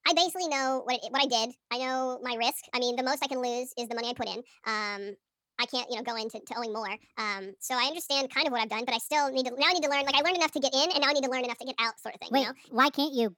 I basically know what it what I did. I know my risk. I mean, the most I can lose is the money I put in. Um, I can't, you know, go into to owing more. Um, so I understand kind of what I've done, but I still need to now I need to learn. Like I learned enough to get in and now I need to learn enough to get out, sort of thing. Wait, you know? why can't you